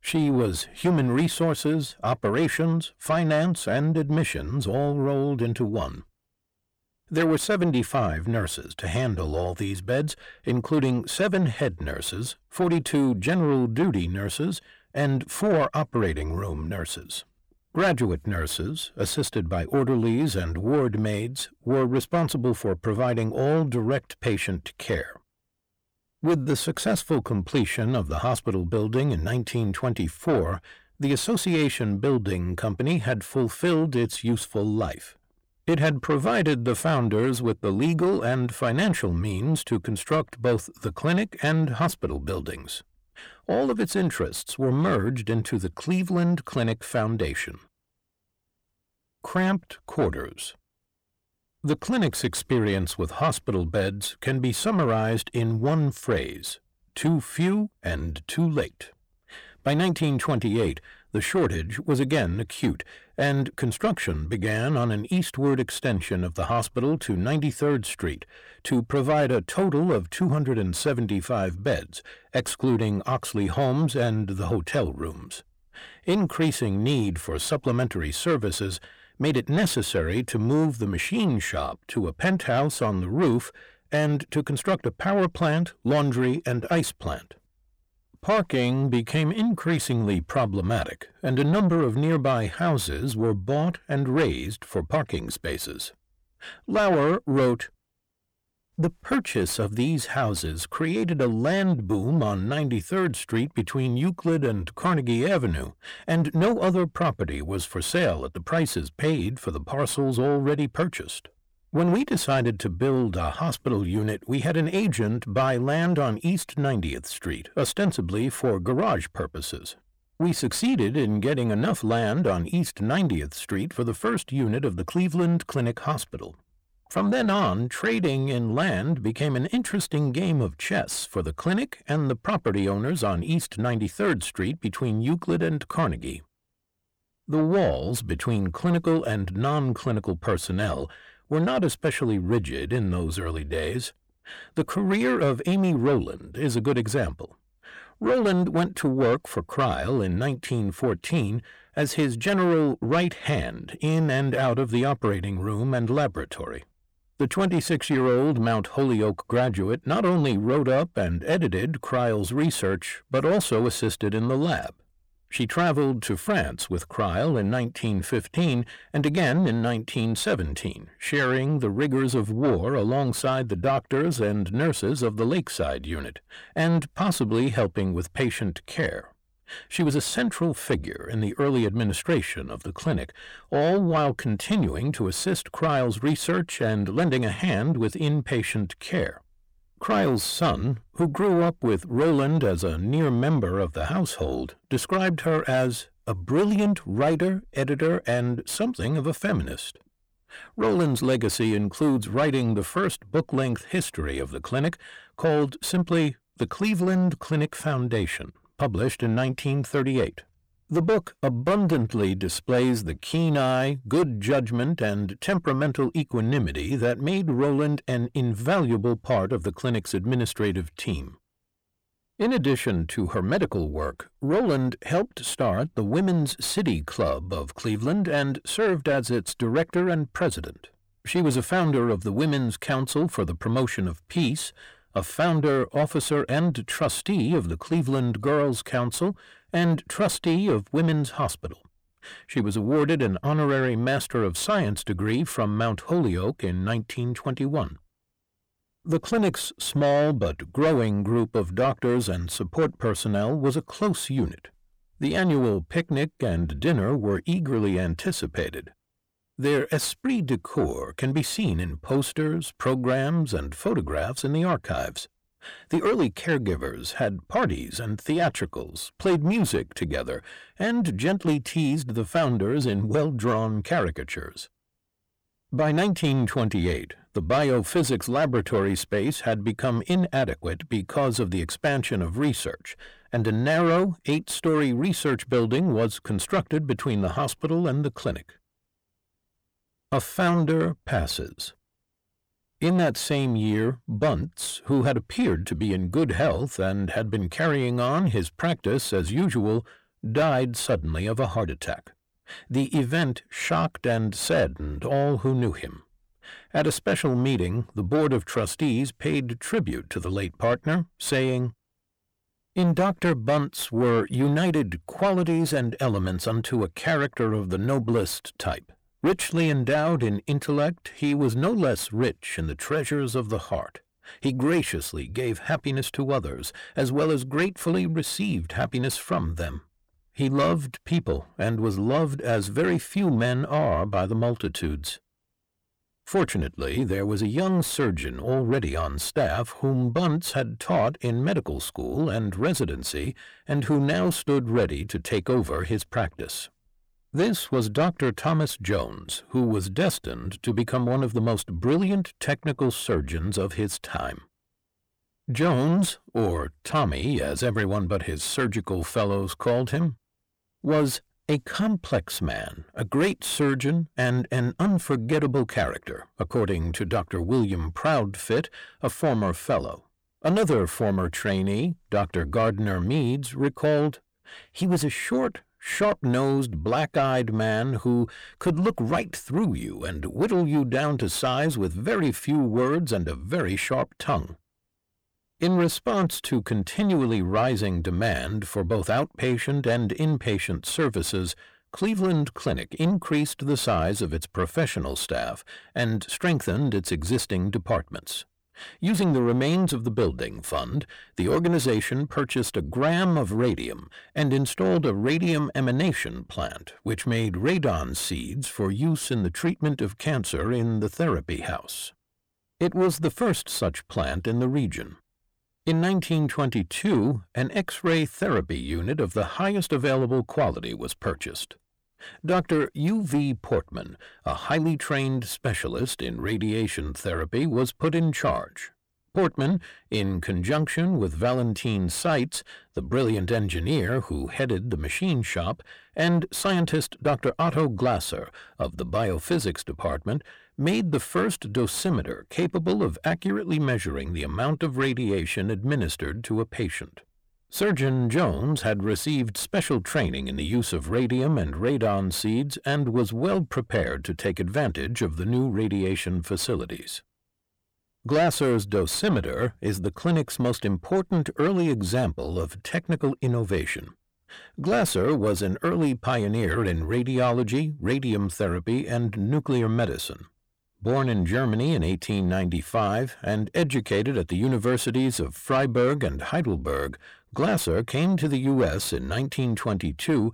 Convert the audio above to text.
She was human resources, operations, finance, and admissions all rolled into one. There were 75 nurses to handle all these beds, including seven head nurses, 42 general duty nurses, and four operating room nurses. Graduate nurses, assisted by orderlies and ward maids, were responsible for providing all direct patient care. With the successful completion of the hospital building in 1924, the Association Building Company had fulfilled its useful life. It had provided the founders with the legal and financial means to construct both the clinic and hospital buildings. All of its interests were merged into the Cleveland Clinic Foundation. Cramped Quarters the clinic's experience with hospital beds can be summarized in one phrase too few and too late. By 1928, the shortage was again acute, and construction began on an eastward extension of the hospital to 93rd Street to provide a total of 275 beds, excluding Oxley Homes and the hotel rooms. Increasing need for supplementary services made it necessary to move the machine shop to a penthouse on the roof and to construct a power plant laundry and ice plant parking became increasingly problematic and a number of nearby houses were bought and raised for parking spaces lauer wrote the purchase of these houses created a land boom on Ninety third Street between Euclid and Carnegie Avenue, and no other property was for sale at the prices paid for the parcels already purchased. When we decided to build a hospital unit we had an agent buy land on East Ninetieth Street, ostensibly for garage purposes. We succeeded in getting enough land on East Ninetieth Street for the first unit of the Cleveland Clinic Hospital. From then on, trading in land became an interesting game of chess for the clinic and the property owners on East 93rd Street between Euclid and Carnegie. The walls between clinical and non-clinical personnel were not especially rigid in those early days. The career of Amy Rowland is a good example. Rowland went to work for Kryle in 1914 as his general right hand in and out of the operating room and laboratory the 26-year-old mount holyoke graduate not only wrote up and edited kryle's research but also assisted in the lab she traveled to france with kryle in 1915 and again in 1917 sharing the rigors of war alongside the doctors and nurses of the lakeside unit and possibly helping with patient care she was a central figure in the early administration of the clinic, all while continuing to assist Crile's research and lending a hand with inpatient care. Crile's son, who grew up with Roland as a near member of the household, described her as a brilliant writer, editor, and something of a feminist. Rowland's legacy includes writing the first book length history of the clinic, called simply The Cleveland Clinic Foundation published in 1938 the book abundantly displays the keen eye good judgment and temperamental equanimity that made roland an invaluable part of the clinic's administrative team in addition to her medical work roland helped start the women's city club of cleveland and served as its director and president she was a founder of the women's council for the promotion of peace a founder, officer, and trustee of the Cleveland Girls' Council and trustee of Women's Hospital. She was awarded an honorary Master of Science degree from Mount Holyoke in 1921. The clinic's small but growing group of doctors and support personnel was a close unit. The annual picnic and dinner were eagerly anticipated. Their esprit de corps can be seen in posters, programs, and photographs in the archives. The early caregivers had parties and theatricals, played music together, and gently teased the founders in well-drawn caricatures. By 1928, the biophysics laboratory space had become inadequate because of the expansion of research, and a narrow, eight-story research building was constructed between the hospital and the clinic. A Founder Passes. In that same year, Bunce, who had appeared to be in good health and had been carrying on his practice as usual, died suddenly of a heart attack. The event shocked and saddened all who knew him. At a special meeting, the Board of Trustees paid tribute to the late partner, saying, In Dr. Bunce were united qualities and elements unto a character of the noblest type. Richly endowed in intellect he was no less rich in the treasures of the heart he graciously gave happiness to others as well as gratefully received happiness from them he loved people and was loved as very few men are by the multitudes fortunately there was a young surgeon already on staff whom bunts had taught in medical school and residency and who now stood ready to take over his practice this was Dr. Thomas Jones, who was destined to become one of the most brilliant technical surgeons of his time. Jones, or Tommy, as everyone but his surgical fellows called him, was a complex man, a great surgeon, and an unforgettable character, according to Dr. William Proudfit, a former fellow. Another former trainee, Dr. Gardiner Meads, recalled, He was a short, Sharp nosed, black eyed man who could look right through you and whittle you down to size with very few words and a very sharp tongue. In response to continually rising demand for both outpatient and inpatient services, Cleveland Clinic increased the size of its professional staff and strengthened its existing departments. Using the remains of the building fund, the organization purchased a gram of radium and installed a radium emanation plant which made radon seeds for use in the treatment of cancer in the therapy house. It was the first such plant in the region. In nineteen twenty two, an X ray therapy unit of the highest available quality was purchased doctor u. v. portman, a highly trained specialist in radiation therapy, was put in charge. portman, in conjunction with valentine seitz, the brilliant engineer who headed the machine shop, and scientist doctor otto glasser, of the biophysics department, made the first dosimeter capable of accurately measuring the amount of radiation administered to a patient. Surgeon Jones had received special training in the use of radium and radon seeds and was well prepared to take advantage of the new radiation facilities. Glasser's dosimeter is the clinic's most important early example of technical innovation. Glasser was an early pioneer in radiology, radium therapy, and nuclear medicine. Born in Germany in 1895 and educated at the universities of Freiburg and Heidelberg, Glasser came to the U.S. in 1922